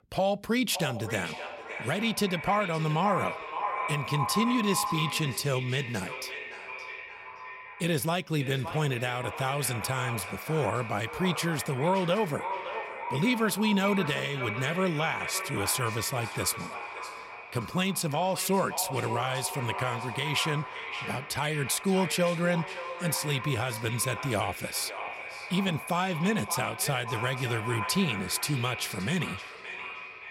Paul preached unto them, ready to depart on the morrow, and continued his speech until midnight. It has likely been pointed out a thousand times before by preachers the world over. Believers we know today would never last through a service like this one. Complaints of all sorts would arise from the congregation about tired school children and sleepy husbands at the office. Even five minutes outside the regular routine is too much for many.